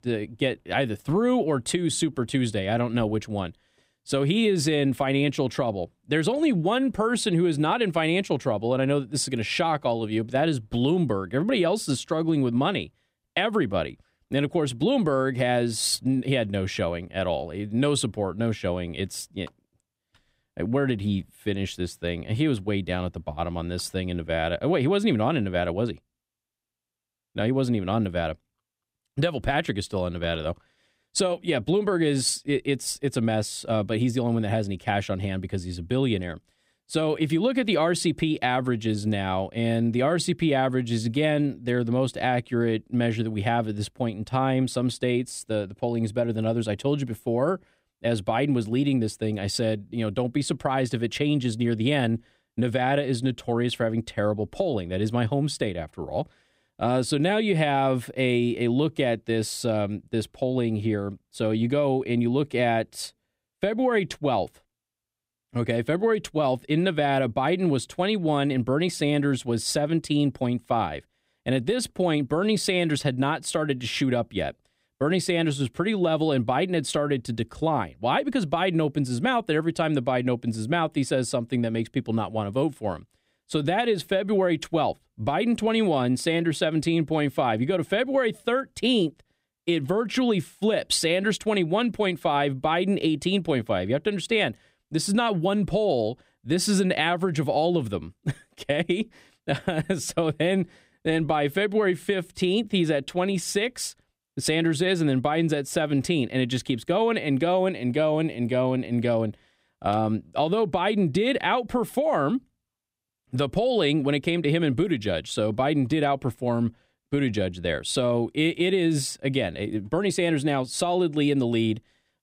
to get either through or to Super Tuesday. I don't know which one. So he is in financial trouble. There's only one person who is not in financial trouble, and I know that this is going to shock all of you. But that is Bloomberg. Everybody else is struggling with money, everybody. And of course, Bloomberg has—he had no showing at all, had no support, no showing. It's you know, where did he finish this thing? He was way down at the bottom on this thing in Nevada. Oh, wait, he wasn't even on in Nevada, was he? No, he wasn't even on Nevada. Devil Patrick is still in Nevada, though. So, yeah, Bloomberg is it's it's a mess, uh, but he's the only one that has any cash on hand because he's a billionaire. So if you look at the RCP averages now and the RCP averages, again, they're the most accurate measure that we have at this point in time. Some states, the, the polling is better than others. I told you before, as Biden was leading this thing, I said, you know, don't be surprised if it changes near the end. Nevada is notorious for having terrible polling. That is my home state after all. Uh, so now you have a, a look at this um, this polling here. So you go and you look at February 12th. OK, February 12th in Nevada, Biden was 21 and Bernie Sanders was 17.5. And at this point, Bernie Sanders had not started to shoot up yet. Bernie Sanders was pretty level and Biden had started to decline. Why? Because Biden opens his mouth that every time the Biden opens his mouth, he says something that makes people not want to vote for him. So that is February 12th Biden 21 Sanders 17.5 You go to February 13th it virtually flips Sanders 21.5 Biden 18.5 You have to understand this is not one poll. this is an average of all of them, okay so then then by February 15th he's at 26. Sanders is and then Biden's at 17 and it just keeps going and going and going and going and going um, although Biden did outperform. The polling when it came to him and Buttigieg. So, Biden did outperform Judge there. So, it, it is again, Bernie Sanders now solidly in the lead